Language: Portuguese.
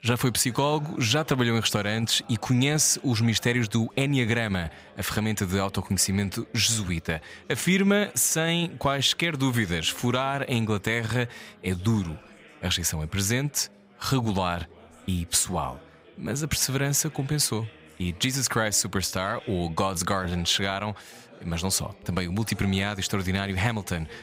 Já foi psicólogo, já trabalhou em restaurantes e conhece os mistérios do Enneagrama, a ferramenta de autoconhecimento jesuíta. Afirma sem quaisquer dúvidas: furar a Inglaterra é duro. A rejeição é presente, regular e pessoal, mas a perseverança compensou. E Jesus Christ Superstar ou God's Garden chegaram, mas não só. Também o multi multipremiado e extraordinário Hamilton,